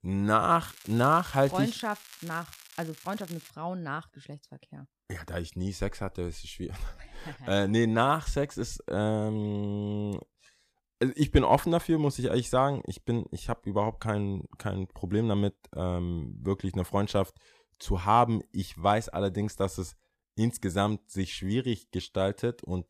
Nach, nachhaltig. Freundschaft ich, nach, also Freundschaft mit Frauen nach Geschlechtsverkehr. Ja, da ich nie Sex hatte, ist es schwierig. äh, nee, nach Sex ist, ähm, ich bin offen dafür, muss ich ehrlich sagen. Ich, ich habe überhaupt kein, kein Problem damit, ähm, wirklich eine Freundschaft zu haben. Ich weiß allerdings, dass es insgesamt sich schwierig gestaltet und